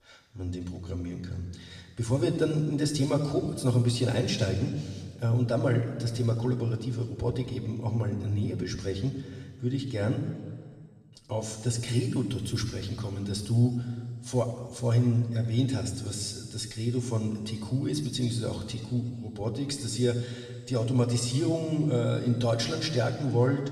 man den programmieren kann. Bevor wir dann in das Thema Cobalt noch ein bisschen einsteigen äh, und dann mal das Thema kollaborative Robotik eben auch mal näher besprechen, würde ich gern auf das Credo dazu sprechen kommen, das du vor, vorhin erwähnt hast, was das Credo von TQ ist, beziehungsweise auch TQ Robotics, dass ihr die Automatisierung äh, in Deutschland stärken wollt.